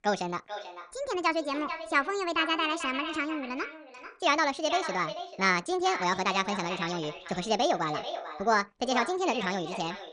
够深的。今天的教学节目，小峰又为大家带来什么日常用语了呢？既然到了世界杯时段，那今天我要和大家分享的日常用语就和世界杯有关了。不过，在介绍今天的日常用语之前